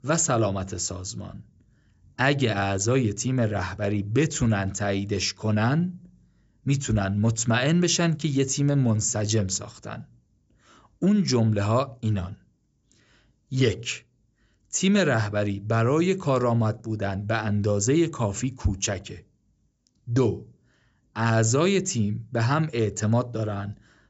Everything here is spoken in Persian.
و سلامت سازمان اگه اعضای تیم رهبری بتونن تاییدش کنن میتونن مطمئن بشن که یه تیم منسجم ساختن اون جمله ها اینان 1 تیم رهبری برای کارآمد بودن به اندازه کافی کوچکه دو، اعضای تیم به هم اعتماد دارن